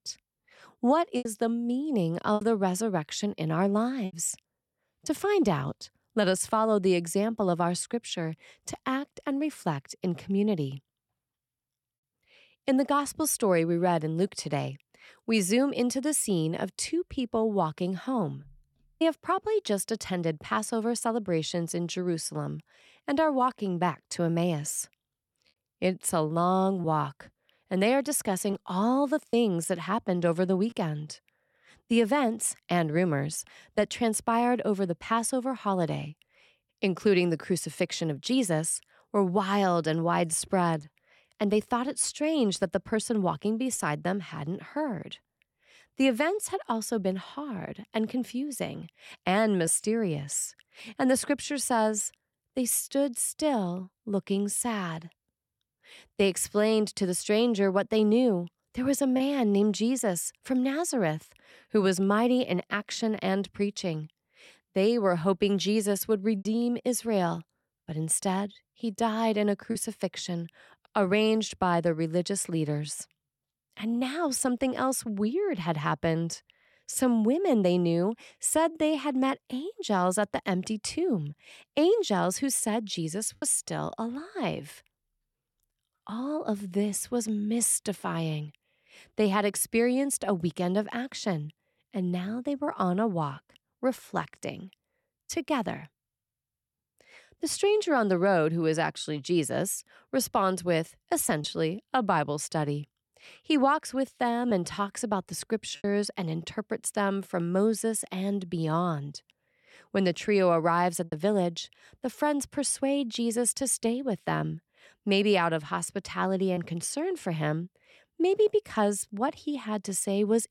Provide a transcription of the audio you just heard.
What is the meaning of the resurrection in our lives? To find out, let us follow the example of our scripture to act and reflect in community. In the gospel story we read in Luke today, we zoom into the scene of two people walking home. They have probably just attended Passover celebrations in Jerusalem and are walking back to Emmaus. It's a long walk, and they are discussing all the things that happened over the weekend. The events and rumors that transpired over the Passover holiday, including the crucifixion of Jesus, were wild and widespread, and they thought it strange that the person walking beside them hadn’t heard. The events had also been hard and confusing and mysterious, and the scripture says, They stood still, looking sad. They explained to the stranger what they knew. There was a man named Jesus from Nazareth who was mighty in action and preaching. They were hoping Jesus would redeem Israel, but instead he died in a crucifixion arranged by the religious leaders. And now something else weird had happened. Some women they knew said they had met angels at the empty tomb, angels who said Jesus was still alive. All of this was mystifying. They had experienced a weekend of action, and now they were on a walk, reflecting together. The stranger on the road, who is actually Jesus, responds with essentially a Bible study. He walks with them and talks about the scriptures and interprets them from Moses and beyond. When the trio arrives at the village the friends persuade Jesus to stay with them maybe out of hospitality and concern for him maybe because what he had to say was